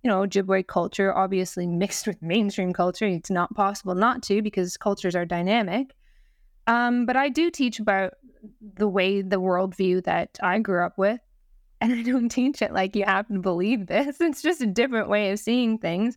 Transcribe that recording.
you know, Ojibwe culture, obviously mixed with mainstream culture. It's not possible not to because cultures are dynamic. Um, but I do teach about the way the worldview that I grew up with, and I don't teach it like you have to believe this. It's just a different way of seeing things.